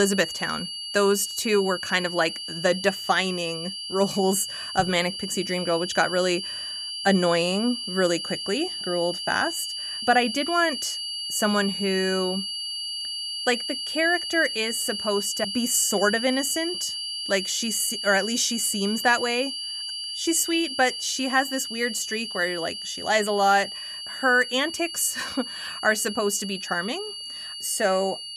those two were kind of like the defining roles of manic pixie dream girl, which got really annoying really quickly, grueled fast. But I did want someone who, like the character is supposed to be sort of innocent. Like she, or at least she seems that way. She's sweet, but she has this weird streak where like she lies a lot. Her antics are supposed to be charming. So